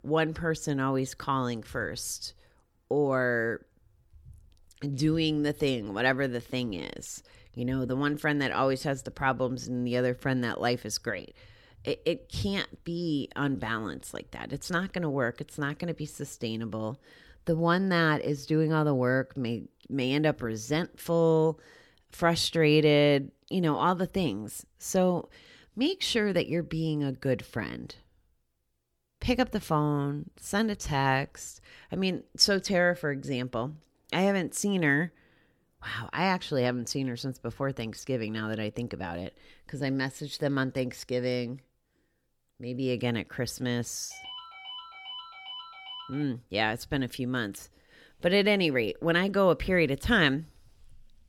one person always calling first or doing the thing whatever the thing is you know the one friend that always has the problems and the other friend that life is great it, it can't be unbalanced like that it's not going to work it's not going to be sustainable the one that is doing all the work may may end up resentful Frustrated, you know, all the things. So make sure that you're being a good friend. Pick up the phone, send a text. I mean, so Tara, for example, I haven't seen her. Wow, I actually haven't seen her since before Thanksgiving, now that I think about it, because I messaged them on Thanksgiving, maybe again at Christmas. Mm, yeah, it's been a few months. But at any rate, when I go a period of time,